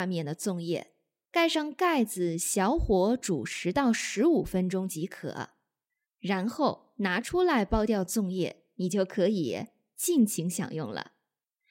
面的粽叶，盖上盖子，小火煮十到十五分钟即可。然后拿出来剥掉粽叶，你就可以尽情享用了。